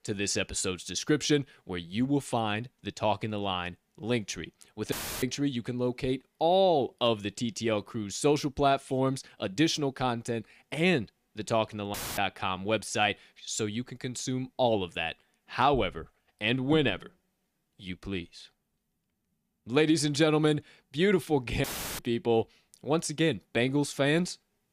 to this episode's description where you will find the Talk in the Line Link Tree. Within link tree, you can locate all of the TTL crew's social platforms, additional content, and the talkinetheine.com website so you can consume all of that however and whenever you please. Ladies and gentlemen, beautiful gambling people, once again, Bengals fans,